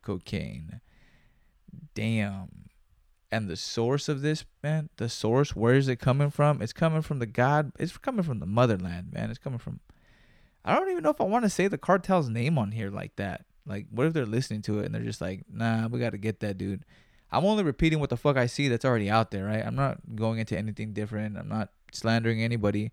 cocaine. Damn. And the source of this, man, the source, where is it coming from? It's coming from the God. It's coming from the motherland, man. It's coming from. I don't even know if I want to say the cartel's name on here like that. Like, what if they're listening to it and they're just like, nah, we got to get that, dude? I'm only repeating what the fuck I see. That's already out there, right? I'm not going into anything different. I'm not slandering anybody,